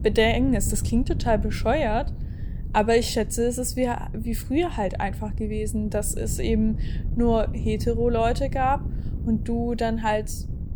Bedenken. Das klingt total bescheuert. Aber ich schätze, es ist wie, wie früher halt einfach gewesen, dass es eben nur Hetero-Leute gab und du dann halt